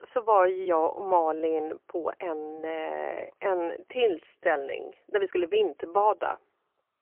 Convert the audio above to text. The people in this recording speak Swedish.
så var ju jag och Malin på en, en tillställning där vi skulle vinterbada.